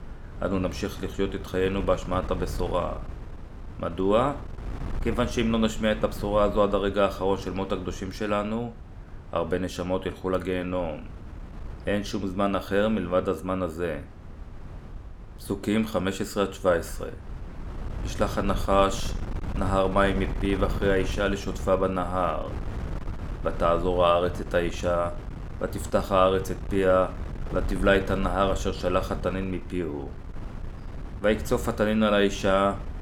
אנו נמשיך לחיות את חיינו בהשמעת הבשורה. מדוע? כיוון שאם לא נשמיע את הבשורה הזו עד הרגע האחרון של מות הקדושים שלנו, הרבה נשמות ילכו לגיהנום. אין שום זמן אחר מלבד הזמן הזה. פסוקים 15-17 ישלח הנחש נהר מים מפיו אחרי האישה לשוטפה בנהר. ותעזור הארץ את האישה, ותפתח הארץ את פיה, ותבלע את הנהר אשר שלח התנין מפיהו. ויקצוף התנין על האישה,